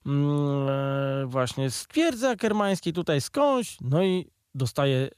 m, e, właśnie z Twierdzy tutaj skądś. No i dostaję